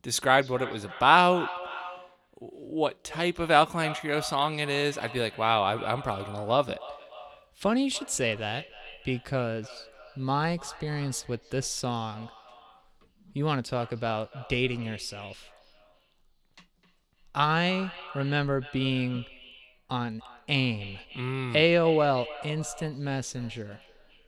described what it was about, what type of Alkaline Trio song it is, I'd be like, wow, I, I'm probably going to love it. Funny you should say that because my experience with this song, you want to talk about dating yourself. I remember being on AIM, mm. AOL, Instant Messenger.